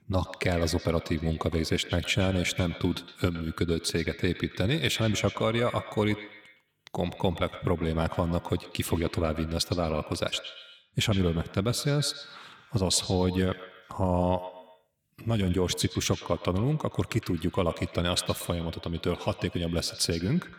kell az operatív munkavégzést megcsinálni, és nem tud önműködő céget építeni, és ha nem is akarja, akkor itt kom- komplex problémák vannak, hogy ki fogja továbbvinni ezt a vállalkozást és amiről meg te beszélsz, az az, hogy ha nagyon gyors ciklusokkal tanulunk, akkor ki tudjuk alakítani azt a folyamatot, amitől hatékonyabb lesz a cégünk.